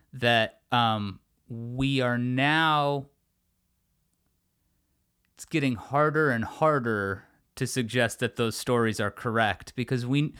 that um, we are now, it's getting harder and harder to suggest that those stories are correct because we,